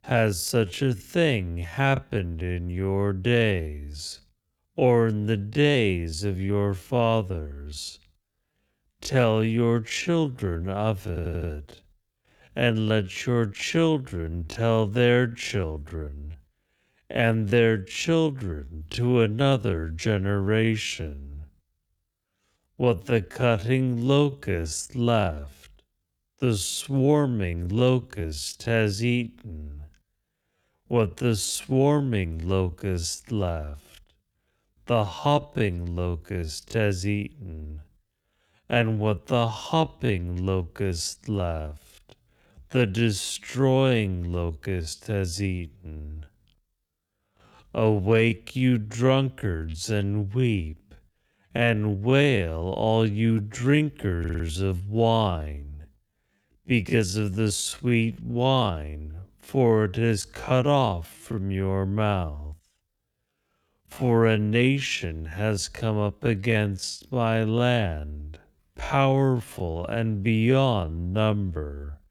Has such a thing happened in your days, or in the days of your fathers? Tell your children of it, and let your children tell their children, and their children to another generation. What the cutting locust left, the swarming locust has eaten. What the swarming locust left, the hopping locust has eaten. And what the hopping locust left, the destroying locust has eaten. Awake, you drunkards, and weep. And wail, all you drinkers of wine, because of the sweet wine, for it is cut off from your mouth. For a nation has come up against my land, powerful and beyond number.